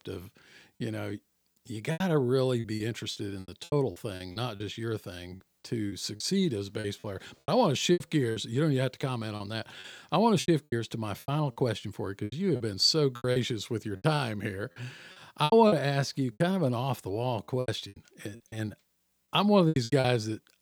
of, you know, you got to really be interested in the total thing, not just your thing to succeed as a bass player, but I want to shift gears. You don't you have to comment on that. I want to shift gears to my final question for you because you have been so gracious with your time here. I want to ask you kind of an off-the-wall question. And I'm one of these guys that